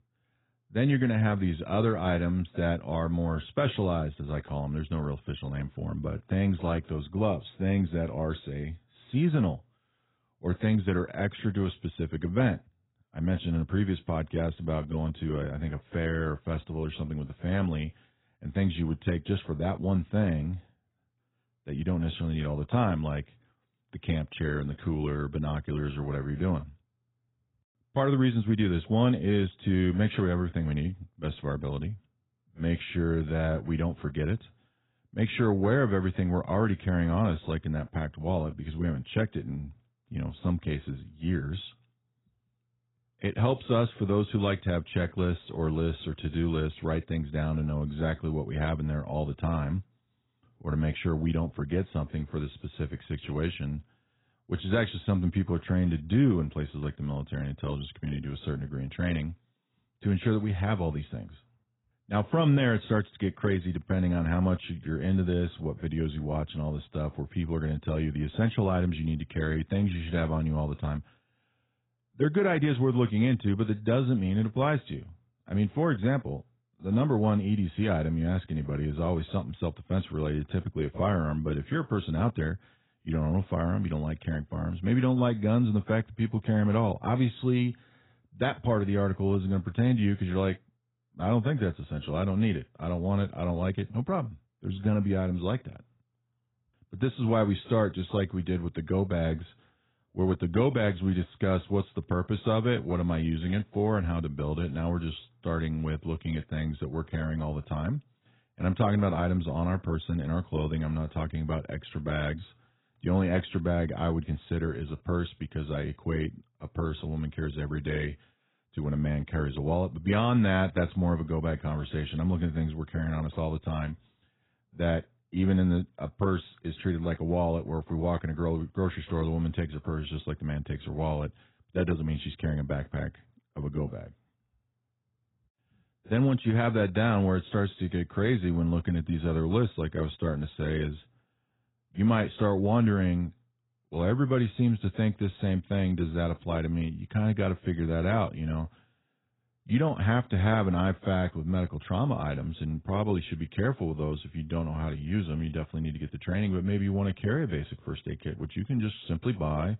Then you're going to have these other items that are more specialized, as I call them. There's no real official name for them, but things like those gloves, things that are, say, seasonal or things that are extra to a specific event. I mentioned in a previous podcast about going to, a, I think, a fair or festival or something with the family and things you would take just for that one thing that you don't necessarily need all the time, like the camp chair and the cooler, or binoculars, or whatever you're doing. Part of the reasons we do this one is to make sure we have everything we need best of our ability make sure that we don't forget it make sure aware of everything we're already carrying on us like in that packed wallet because we haven't checked it in you know some cases years it helps us for those who like to have checklists or lists or to-do lists write things down and know exactly what we have in there all the time or to make sure we don't forget something for the specific situation which is actually something people are trained to do in places like the military and intelligence community to a certain degree in training to ensure that we have all these things. Now, from there, it starts to get crazy depending on how much you're into this, what videos you watch, and all this stuff, where people are going to tell you the essential items you need to carry, things you should have on you all the time. They're good ideas worth looking into, but that doesn't mean it applies to you. I mean, for example, the number one EDC item you ask anybody is always something self defense related, typically a firearm. But if you're a person out there, you don't own a firearm. You don't like carrying firearms. Maybe you don't like guns and the fact that people carry them at all. Obviously, that part of the article isn't going to pertain to you because you're like, I don't think that's essential. I don't need it. I don't want it. I don't like it. No problem. There's going to be items like that. But this is why we start just like we did with the go bags, where with the go bags we discuss what's the purpose of it, what am I using it for, and how to build it. Now we're just starting with looking at things that we're carrying all the time. And I'm talking about items on our person in our clothing. I'm not talking about extra bags the only extra bag i would consider is a purse because i equate a purse a woman carries every day to when a man carries a wallet but beyond that that's more of a go-bag conversation i'm looking at things we're carrying on us all the time that even in the, a purse is treated like a wallet where if we walk in a grocery store the woman takes her purse just like the man takes her wallet but that doesn't mean she's carrying a backpack of a go-bag then once you have that down where it starts to get crazy when looking at these other lists like i was starting to say is you might start wondering, well, everybody seems to think this same thing. Does that apply to me? You kind of got to figure that out. You know, you don't have to have an IFAC with medical trauma items and probably should be careful with those if you don't know how to use them. You definitely need to get the training, but maybe you want to carry a basic first aid kit, which you can just simply buy